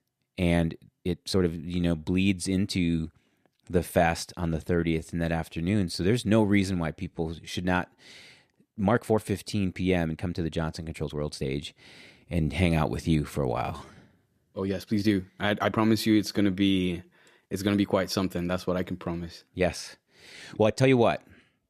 and it sort of you know bleeds into the fest on the 30th in that afternoon so there's no reason why people should not mark 4.15 p.m and come to the johnson controls world stage and hang out with you for a while oh yes please do i, I promise you it's going to be it's going to be quite something. That's what I can promise. Yes. Well, I tell you what,